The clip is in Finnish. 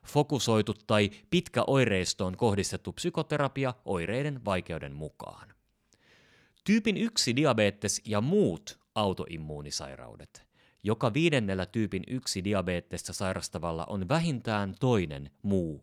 fokusoitu tai pitkäoireistoon kohdistettu psykoterapia oireiden vaikeuden mukaan. Tyypin yksi diabetes ja muut autoimmuunisairaudet. Joka viidennellä tyypin 1 diabeettista sairastavalla on vähintään toinen muu